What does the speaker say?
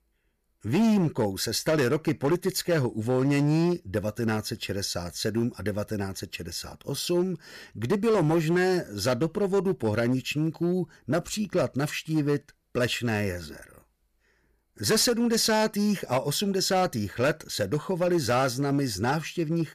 Výjimkou se staly roky politického uvolnění 1967 a 1968, kdy bylo možné za doprovodu pohraničníků například navštívit Plešné jezero. Ze 70. a 80. let se dochovaly záznamy z návštěvních